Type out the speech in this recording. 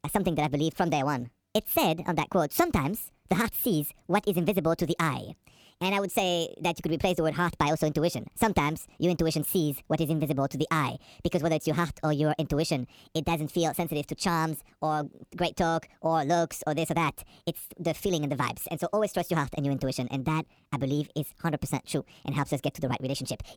something that I've believed from day one. It said on that quote, Sometimes the heart sees what is invisible to the eye. And I would say that you could replace the word heart by also intuition. Sometimes your intuition sees what is invisible to the eye because whether it's your heart or your intuition, it doesn't feel sensitive to charms or great talk or looks or this or that. It's the feeling and the vibes. And so always trust your heart and your intuition. And that I believe is 100% true and helps us get to the right relationship.